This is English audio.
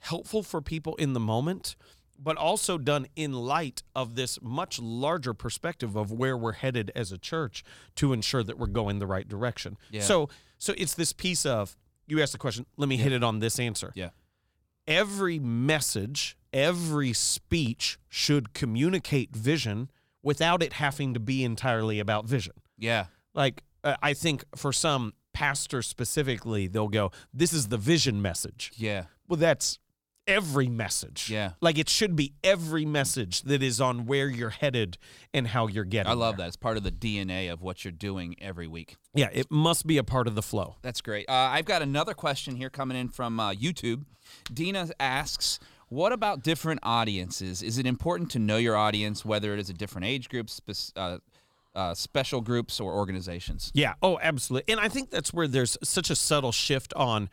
helpful for people in the moment but also done in light of this much larger perspective of where we're headed as a church to ensure that we're going the right direction. Yeah. So so it's this piece of you asked the question, let me yeah. hit it on this answer. Yeah. Every message, every speech should communicate vision without it having to be entirely about vision. Yeah. Like uh, I think for some pastors specifically, they'll go, this is the vision message. Yeah. Well that's Every message. Yeah. Like it should be every message that is on where you're headed and how you're getting. I love there. that. It's part of the DNA of what you're doing every week. Yeah. It must be a part of the flow. That's great. Uh, I've got another question here coming in from uh, YouTube. Dina asks, what about different audiences? Is it important to know your audience, whether it is a different age group, spe- uh, uh, special groups, or organizations? Yeah. Oh, absolutely. And I think that's where there's such a subtle shift on